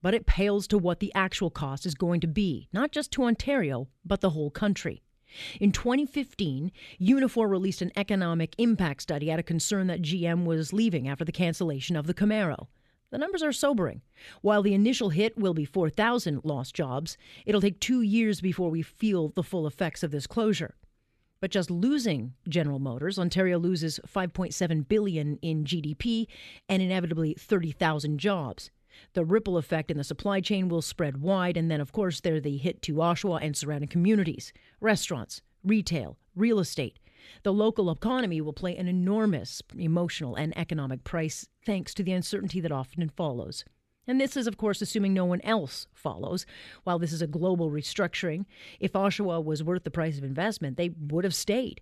but it pales to what the actual cost is going to be, not just to Ontario, but the whole country. In 2015, Unifor released an economic impact study at a concern that GM was leaving after the cancellation of the Camaro. The numbers are sobering. While the initial hit will be 4,000 lost jobs, it'll take two years before we feel the full effects of this closure. But just losing General Motors, Ontario loses five point seven billion in GDP and inevitably thirty thousand jobs. The ripple effect in the supply chain will spread wide, and then, of course, they're the hit to Oshawa and surrounding communities, restaurants, retail, real estate. The local economy will play an enormous emotional and economic price thanks to the uncertainty that often follows. And this is, of course, assuming no one else follows. While this is a global restructuring, if Oshawa was worth the price of investment, they would have stayed.